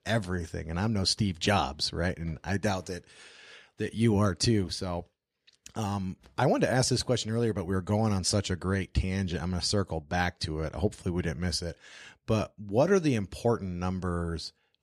everything. And I'm no Steve Jobs, right? And I doubt that, that you are too. So, um, I wanted to ask this question earlier, but we were going on such a great tangent. I'm going to circle back to it. Hopefully we didn't miss it, but what are the important numbers